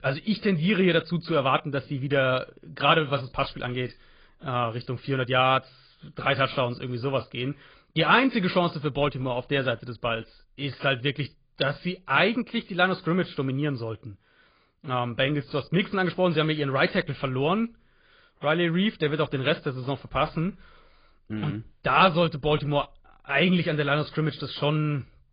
also ich tendiere hier dazu zu erwarten, dass sie wieder, gerade was das Passspiel angeht, äh, Richtung 400 Yards, drei Touchdowns, irgendwie sowas gehen. Die einzige Chance für Baltimore auf der Seite des Balls ist halt wirklich, dass sie eigentlich die Line of Scrimmage dominieren sollten. Ähm, Bengals, du hast Mixon angesprochen, sie haben ja ihren Right Tackle verloren. Riley Reef der wird auch den Rest der Saison verpassen. Mhm. Und da sollte Baltimore eigentlich an der Line of Scrimmage das schon.